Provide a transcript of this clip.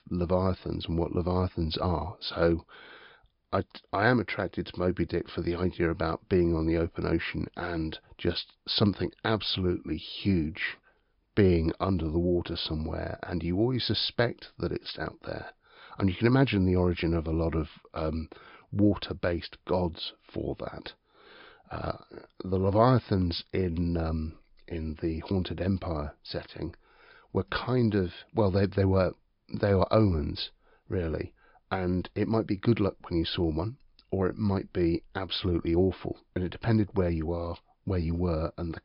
leviathans and what leviathans are. So, I I am attracted to Moby Dick for the idea about being on the open ocean and just something absolutely huge being under the water somewhere, and you always suspect that it's out there, and you can imagine the origin of a lot of um, water-based gods for that. Uh, the leviathans in um, in the Haunted Empire setting were kind of well they, they were they were omens, really, and it might be good luck when you saw one, or it might be absolutely awful, and it depended where you are, where you were, and the